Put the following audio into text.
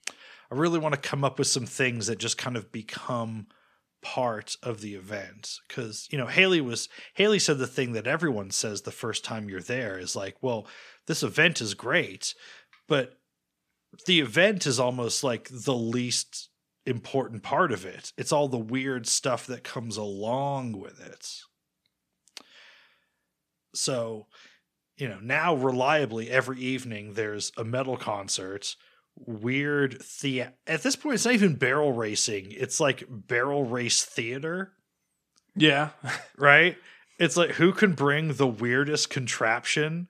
I really want to come up with some things that just kind of become part of the event. Cause you know Haley was Haley said the thing that everyone says the first time you're there is like, well, this event is great, but the event is almost like the least Important part of it. It's all the weird stuff that comes along with it. So, you know, now reliably every evening there's a metal concert. Weird theater. At this point, it's not even barrel racing, it's like barrel race theater. Yeah. Right? It's like who can bring the weirdest contraption